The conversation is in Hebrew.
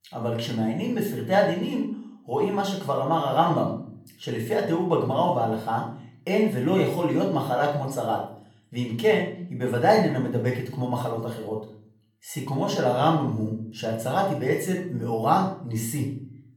אבל כשמעיינים בפרטי הדינים, רואים מה שכבר אמר הרמב"ם, שלפי התיאור בגמרא ובהלכה, אין ולא יכול להיות מחלה כמו צרת, ואם כן, היא בוודאי איננה מדבקת כמו מחלות אחרות. סיכומו של הרמב"ם הוא, שהצרת היא בעצם מאורע ניסי.